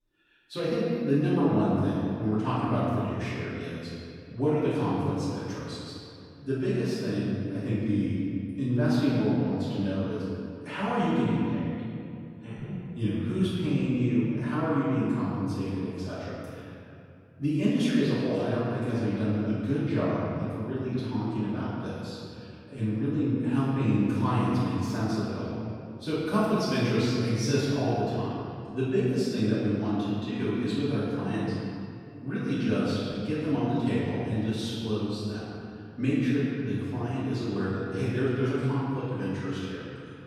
So I think the number one thing when we're talking about a fiduciary is what are the conflicts of interests? The biggest thing I think the investing world wants to know is how are you getting paid? Mm-hmm. You know, who's paying you? How are you being compensated, et cetera? The industry as a whole, I don't think, has a done a good job of really talking about this and really helping clients make sense of it all. So, conflicts of interest exist all the time. The biggest thing that we want to do is with our clients, really just get them on the table and disclose them make sure the client is aware that hey there's there's a conflict of interest here